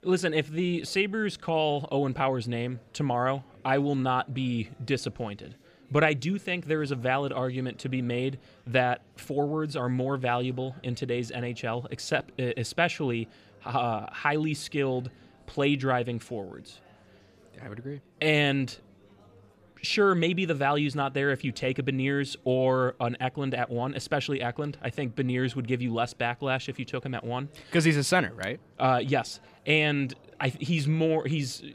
Listen, if the Sabres call Owen Power's name tomorrow, I will not be disappointed. But I do think there is a valid argument to be made that forwards are more valuable in today's NHL, except, especially uh, highly skilled, play-driving forwards. I would agree. And sure, maybe the value's not there if you take a Beneers or an Eklund at one, especially Eklund. I think Beneers would give you less backlash if you took him at one. Because he's a center, right? Uh, yes. And I, he's, more, he's